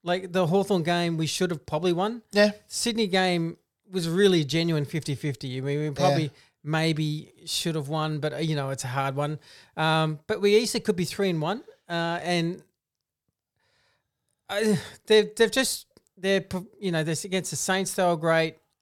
Like the Hawthorne game, we should have probably won. Yeah. Sydney game was really genuine 50-50 I mean, we probably yeah. maybe should have won but uh, you know it's a hard one um, but we easily could be three in one uh, and uh, they've, they've just they're you know this against the saints they were great uh,